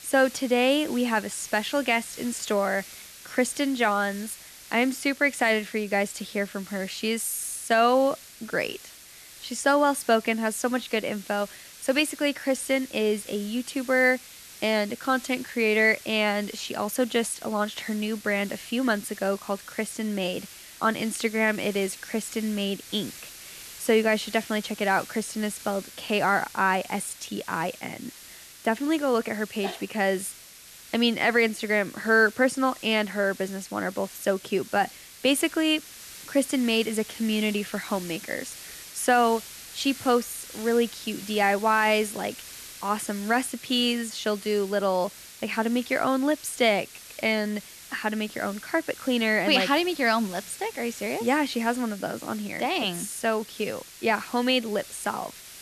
So today we have a special guest in store, Kristen Johns. I am super excited for you guys to hear from her. She is so great. She's so well-spoken, has so much good info. So basically, Kristen is a YouTuber and a content creator, and she also just launched her new brand a few months ago called Kristen Made. On Instagram, it is Kristen Made Inc., so you guys should definitely check it out. Kristen is spelled K R I S T I N. Definitely go look at her page because I mean every Instagram, her personal and her business one are both so cute. But basically Kristen Made is a community for homemakers. So she posts really cute DIYs like awesome recipes, she'll do little like how to make your own lipstick. And how to make your own carpet cleaner. And Wait, like, how do you make your own lipstick? Are you serious? Yeah, she has one of those on here. Dang. It's so cute. Yeah, homemade lip salve.